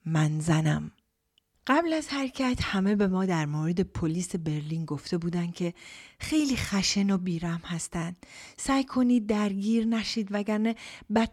من زنم قبل از حرکت همه به ما در مورد پلیس برلین گفته بودند که خیلی خشن و بیرم هستند. سعی کنید درگیر نشید وگرنه